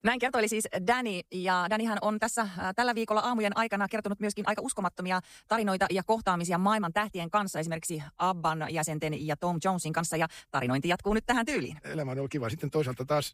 Näin kertoi siis Dani ja Danihan on tässä ä, tällä viikolla aamujen aikana kertonut myöskin aika uskomattomia tarinoita ja kohtaamisia maailman tähtien kanssa. Esimerkiksi Abban jäsenten ja Tom Jonesin kanssa ja tarinointi jatkuu nyt tähän tyyliin. Elämä on ollut kiva. Sitten toisaalta taas